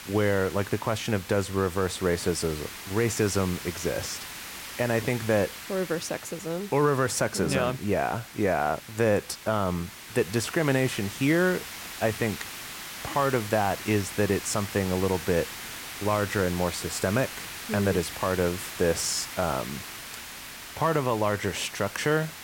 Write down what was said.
where like the question of does reverse racism racism exist? And I think that reverse sexism. Or reverse sexism. Yeah. Yeah. yeah that um, that discrimination here, I think part of that is that it's something a little bit larger and more systemic. And that is part of this um, part of a larger structure